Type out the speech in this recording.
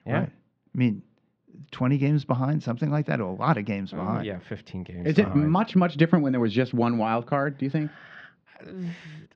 Yeah. Right. I mean, 20 games behind, something like that, or a lot of games behind. Uh, yeah, 15 games Is behind. it much, much different when there was just one wild card, do you think?